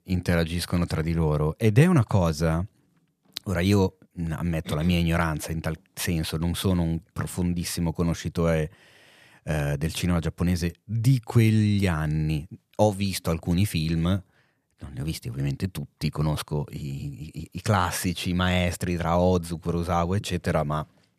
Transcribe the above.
interagiscono tra di loro. Ed è una cosa. Ora, io ammetto la mia ignoranza, in tal senso, non sono un profondissimo conoscitore eh, del cinema giapponese di quegli anni. Ho visto alcuni film, non li ho visti, ovviamente tutti: conosco i, i, i classici, i maestri tra Ozu, Kurosawa, eccetera, ma